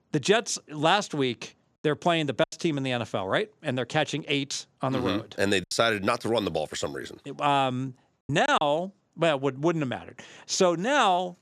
the Jets last week they're playing the best team in the NFL, right? And they're catching eight on the mm-hmm. road, and they decided not to run the ball for some reason. Um, now, well, it wouldn't have mattered. So now